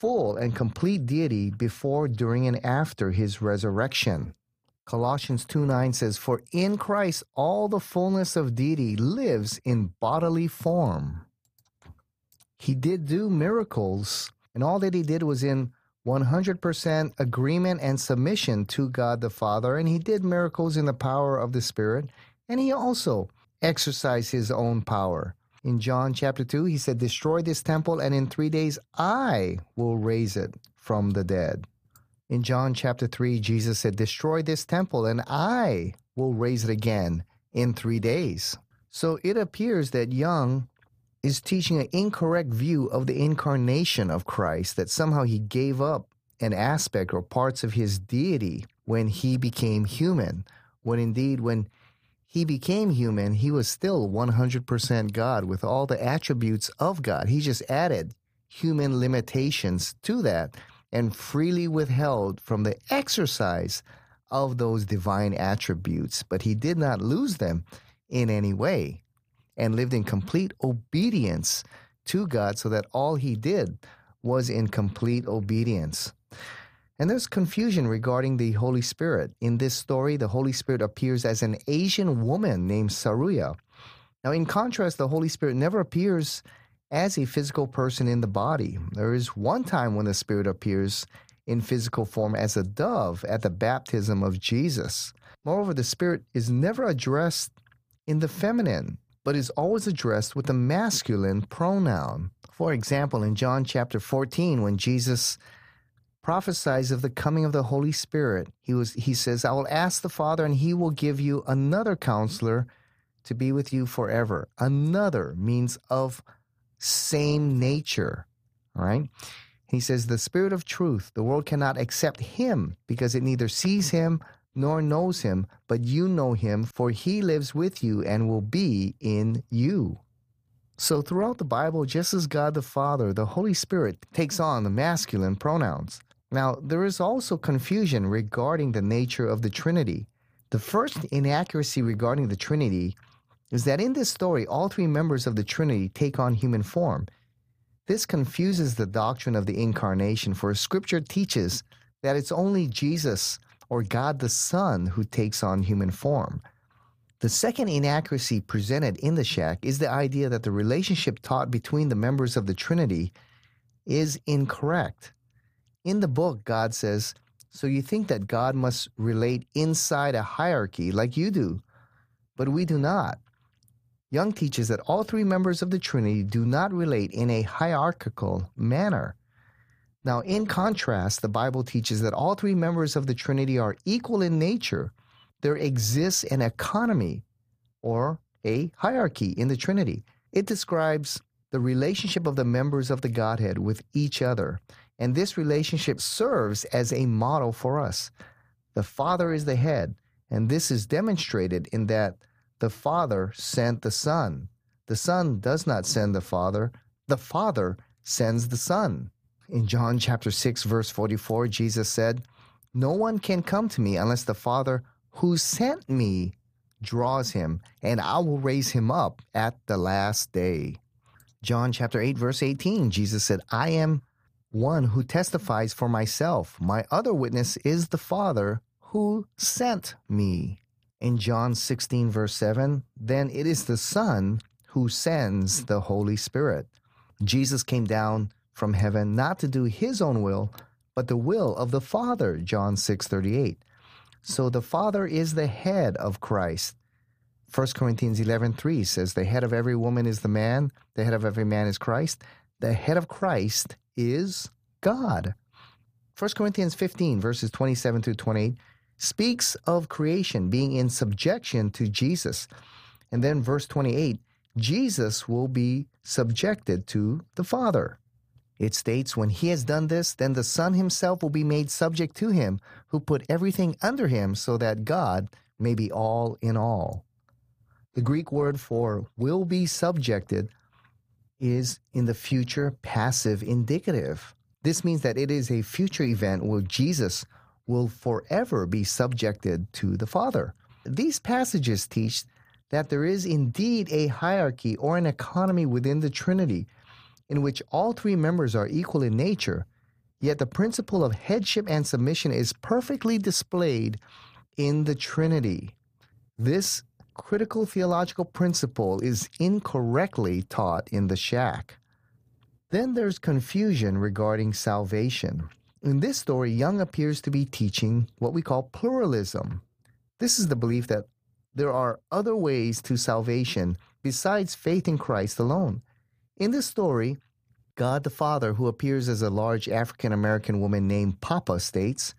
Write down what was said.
and complete deity before, during, and after his resurrection. Colossians 2 9 says, For in Christ all the fullness of deity lives in bodily form. He did do miracles, and all that he did was in 100% agreement and submission to God the Father, and he did miracles in the power of the Spirit, and he also exercised his own power. In John chapter 2, he said, Destroy this temple, and in three days I will raise it from the dead. In John chapter 3, Jesus said, Destroy this temple, and I will raise it again in three days. So it appears that young is teaching an incorrect view of the incarnation of Christ, that somehow he gave up an aspect or parts of his deity when he became human. When indeed, when he became human, he was still 100% God with all the attributes of God. He just added human limitations to that and freely withheld from the exercise of those divine attributes, but he did not lose them in any way. And lived in complete obedience to God so that all he did was in complete obedience. And there's confusion regarding the Holy Spirit. In this story, the Holy Spirit appears as an Asian woman named Saruya. Now, in contrast, the Holy Spirit never appears as a physical person in the body. There is one time when the Spirit appears in physical form as a dove at the baptism of Jesus. Moreover, the Spirit is never addressed in the feminine. But is always addressed with the masculine pronoun. For example, in John chapter 14, when Jesus prophesies of the coming of the Holy Spirit, he, was, he says, I will ask the Father, and he will give you another counselor to be with you forever. Another means of same nature, all right? He says, The Spirit of truth, the world cannot accept him because it neither sees him. Nor knows him, but you know him, for he lives with you and will be in you. So, throughout the Bible, just as God the Father, the Holy Spirit takes on the masculine pronouns. Now, there is also confusion regarding the nature of the Trinity. The first inaccuracy regarding the Trinity is that in this story, all three members of the Trinity take on human form. This confuses the doctrine of the Incarnation, for scripture teaches that it's only Jesus or god the son who takes on human form the second inaccuracy presented in the shack is the idea that the relationship taught between the members of the trinity is incorrect in the book god says so you think that god must relate inside a hierarchy like you do but we do not young teaches that all three members of the trinity do not relate in a hierarchical manner now, in contrast, the Bible teaches that all three members of the Trinity are equal in nature. There exists an economy or a hierarchy in the Trinity. It describes the relationship of the members of the Godhead with each other, and this relationship serves as a model for us. The Father is the head, and this is demonstrated in that the Father sent the Son. The Son does not send the Father, the Father sends the Son. In John chapter 6 verse 44 Jesus said, "No one can come to me unless the Father who sent me draws him and I will raise him up at the last day." John chapter 8 verse 18 Jesus said, "I am one who testifies for myself. My other witness is the Father who sent me." In John 16 verse 7, "Then it is the Son who sends the Holy Spirit." Jesus came down from heaven, not to do his own will, but the will of the Father, John 6, 38. So the Father is the head of Christ. 1 Corinthians eleven three says, The head of every woman is the man, the head of every man is Christ. The head of Christ is God. 1 Corinthians 15, verses 27 through 28 speaks of creation being in subjection to Jesus. And then, verse 28, Jesus will be subjected to the Father. It states, when he has done this, then the Son himself will be made subject to him, who put everything under him, so that God may be all in all. The Greek word for will be subjected is in the future passive indicative. This means that it is a future event where Jesus will forever be subjected to the Father. These passages teach that there is indeed a hierarchy or an economy within the Trinity. In which all three members are equal in nature, yet the principle of headship and submission is perfectly displayed in the Trinity. This critical theological principle is incorrectly taught in the shack. Then there's confusion regarding salvation. In this story, Jung appears to be teaching what we call pluralism this is the belief that there are other ways to salvation besides faith in Christ alone. In this story, God the Father, who appears as a large African American woman named Papa, states,